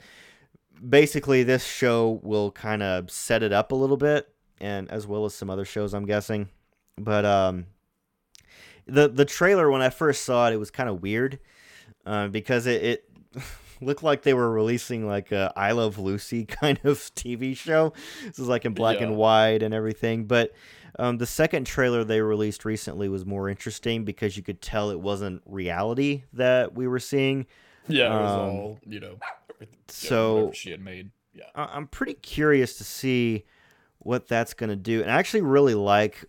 basically, this show will kind of set it up a little bit, and as well as some other shows, I'm guessing. But um the the trailer when I first saw it, it was kind of weird uh, because it it. Looked like they were releasing like a, I Love Lucy" kind of TV show. This is like in black yeah. and white and everything. But um, the second trailer they released recently was more interesting because you could tell it wasn't reality that we were seeing. Yeah, um, it was all you know. Everything, so yeah, she had made. Yeah, I- I'm pretty curious to see what that's gonna do. And I actually, really like